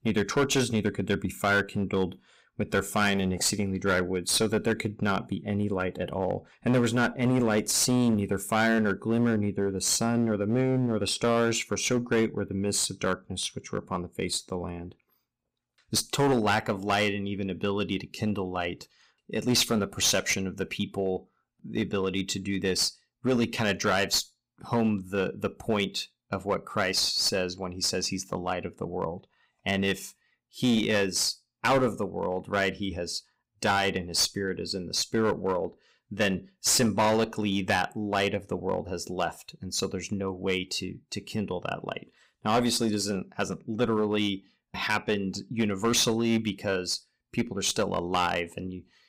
Neither torches, neither could there be fire kindled with their fine and exceedingly dry woods, so that there could not be any light at all. And there was not any light seen, neither fire nor glimmer, neither the sun nor the moon nor the stars, for so great were the mists of darkness which were upon the face of the land. This total lack of light and even ability to kindle light, at least from the perception of the people, the ability to do this really kind of drives home the, the point of what Christ says when he says he's the light of the world and if he is out of the world right he has died and his spirit is in the spirit world then symbolically that light of the world has left and so there's no way to to kindle that light now obviously doesn't hasn't literally happened universally because people are still alive and you